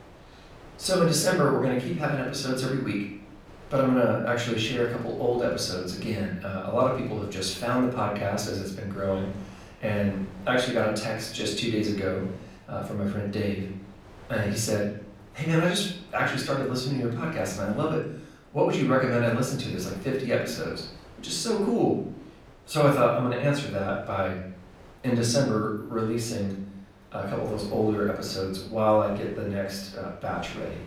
so in december we're going to keep having episodes every week but i'm going to actually share a couple old episodes again uh, a lot of people have just found the podcast as it's been growing and I actually got a text just two days ago uh, from my friend dave uh, he said hey man i just actually started listening to your podcast and i love it what would you recommend i listen to there's like 50 episodes which is so cool so i thought i'm going to answer that by in december releasing a couple of those older episodes while I get the next uh, batch ready